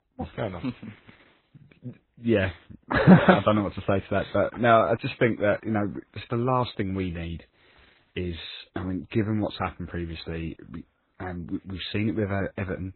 What's going on? yeah, I don't know what to say to that. But now I just think that you know, just the last thing we need is, I mean, given what's happened previously, and we've seen it with Everton